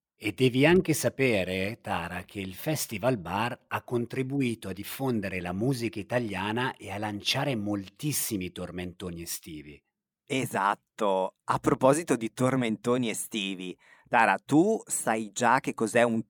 E devi anche sapere, Tara, che il Festival Bar ha contribuito a diffondere la musica italiana e a lanciare moltissimi tormentoni estivi. Esatto. A proposito di tormentoni estivi, Tara, tu sai già che cos'è un